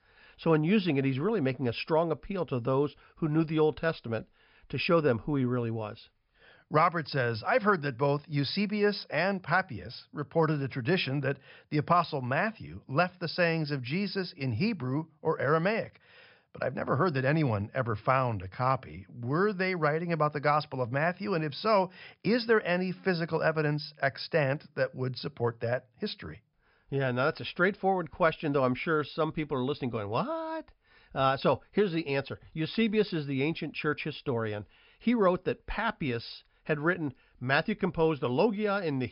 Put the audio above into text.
So, in using it, he's really making a strong appeal to those who knew the Old Testament to show them who he really was. Robert says I've heard that both Eusebius and Papias reported a tradition that the Apostle Matthew left the sayings of Jesus in Hebrew or Aramaic. But I've never heard that anyone ever found a copy. Were they writing about the Gospel of Matthew? And if so, is there any physical evidence extant that would support that history? Yeah, now that's a straightforward question, though I'm sure some people are listening going, What? Uh, so here's the answer Eusebius is the ancient church historian. He wrote that Papias had written, Matthew composed a logia in the